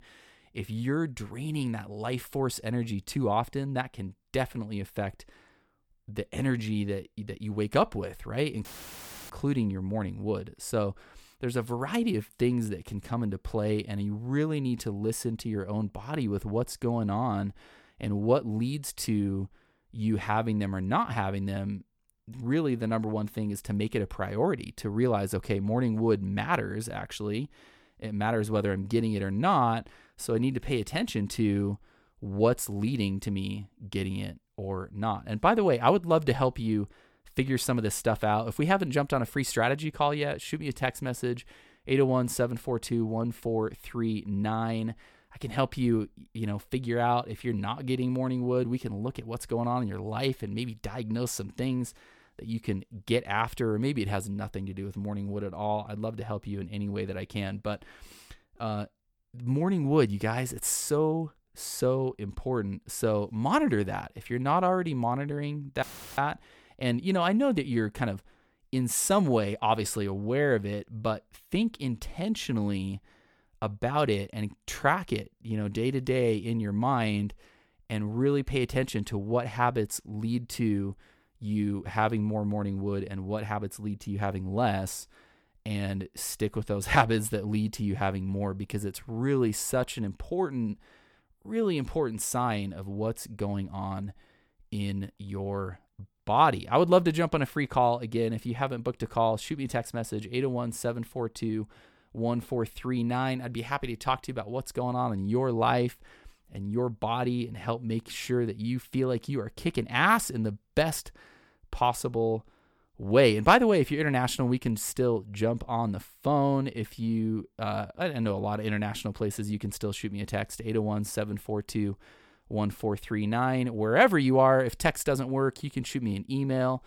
if you're draining that life force energy too often, that can definitely affect the energy that, that you wake up with, right? Including your morning wood. So there's a variety of things that can come into play, and you really need to listen to your own body with what's going on and what leads to you having them or not having them. Really, the number one thing is to make it a priority to realize, okay, morning wood matters, actually. It matters whether I'm getting it or not. So I need to pay attention to what's leading to me getting it or not. And by the way, I would love to help you figure some of this stuff out. If we haven't jumped on a free strategy call yet, shoot me a text message 801-742-1439. I can help you, you know, figure out if you're not getting morning wood, we can look at what's going on in your life and maybe diagnose some things that you can get after or maybe it has nothing to do with morning wood at all. I'd love to help you in any way that I can, but uh morning wood, you guys, it's so so important. So, monitor that if you're not already monitoring that. And, you know, I know that you're kind of in some way, obviously, aware of it, but think intentionally about it and track it, you know, day to day in your mind and really pay attention to what habits lead to you having more morning wood and what habits lead to you having less. And stick with those habits that lead to you having more because it's really such an important really important sign of what's going on in your body. I would love to jump on a free call again if you haven't booked a call, shoot me a text message 801-742-1439. I'd be happy to talk to you about what's going on in your life and your body and help make sure that you feel like you are kicking ass in the best possible Way. And by the way, if you're international, we can still jump on the phone. If you, uh, I know a lot of international places, you can still shoot me a text, 801 742 1439. Wherever you are, if text doesn't work, you can shoot me an email,